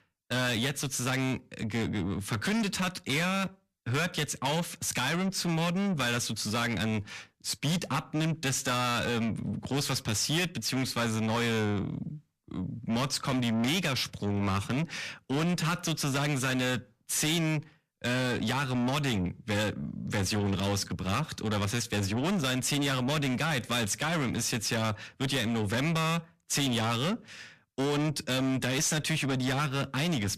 jetzt sozusagen ge- ge- verkündet hat, er hört jetzt auf, Skyrim zu modden, weil das sozusagen an Speed abnimmt, dass da ähm, groß was passiert, beziehungsweise neue Mods kommen, die Megasprung machen, und hat sozusagen seine zehn. Jahre Modding-Version rausgebracht oder was heißt Version sein zehn Jahre Modding Guide, weil Skyrim ist jetzt ja wird ja im November zehn Jahre und ähm, da ist natürlich über die Jahre einiges